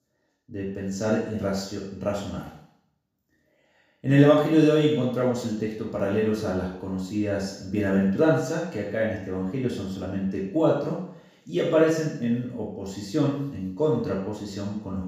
de pensar y razonar. En el Evangelio de hoy encontramos el texto paralelos a las conocidas bienaventuranzas, que acá en este evangelio son solamente cuatro, y aparecen en oposición, en contraposición con los